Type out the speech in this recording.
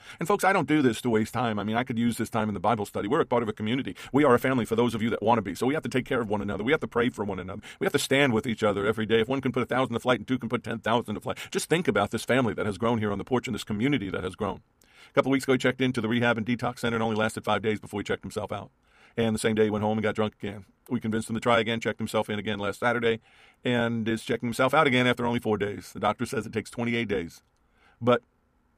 And, folks, I don't do this to waste time. I mean, I could use this time in the Bible study. We're a part of a community. We are a family for those of you that want to be. So, we have to take care of one another. We have to pray for one another. We have to stand with each other every day. If one can put a thousand to flight and two can put 10,000 to flight, just think about this family that has grown here on the porch and this community that has grown couple of weeks ago he checked into the rehab and detox center and only lasted 5 days before he checked himself out and the same day he went home and got drunk again we convinced him to try again checked himself in again last saturday and is checking himself out again after only 4 days the doctor says it takes 28 days but